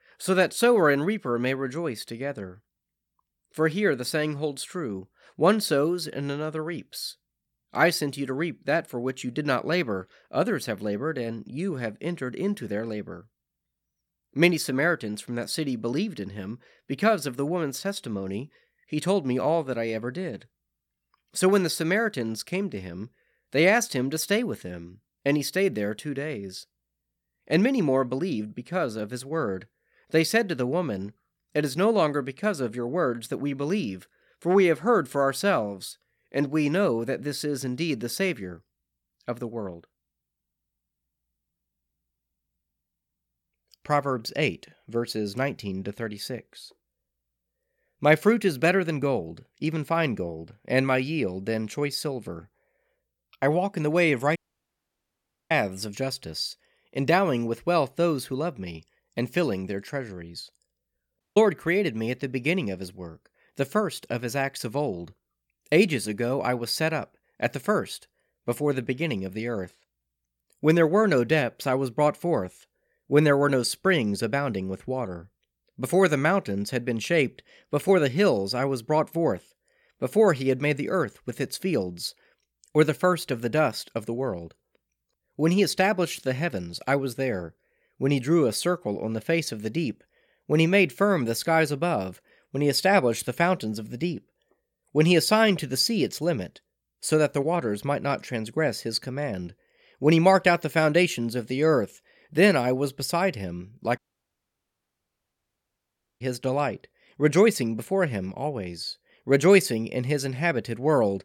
so that sower and reaper may rejoice together. For here the saying holds true one sows and another reaps. I sent you to reap that for which you did not labor, others have labored, and you have entered into their labor. Many Samaritans from that city believed in him because of the woman's testimony He told me all that I ever did. So when the Samaritans came to him, they asked him to stay with them, and he stayed there two days. And many more believed because of his word. They said to the woman, it is no longer because of your words that we believe, for we have heard for ourselves, and we know that this is indeed the Saviour of the world. Proverbs 8, verses 19 to 36. My fruit is better than gold, even fine gold, and my yield than choice silver. I walk in the way of righteousness, paths of justice, endowing with wealth those who love me, and filling their treasuries. Lord created me at the beginning of His work, the first of His acts of old. Ages ago I was set up, at the first, before the beginning of the earth. When there were no depths I was brought forth, when there were no springs abounding with water. Before the mountains had been shaped, before the hills I was brought forth, before He had made the earth with its fields, or the first of the dust of the world. When He established the heavens I was there, when He drew a circle on the face of the deep, when he made firm the skies above, when he established the fountains of the deep, when he assigned to the sea its limit, so that the waters might not transgress his command, when he marked out the foundations of the earth, then I was beside him, like his delight, rejoicing before him always, rejoicing in his inhabited world,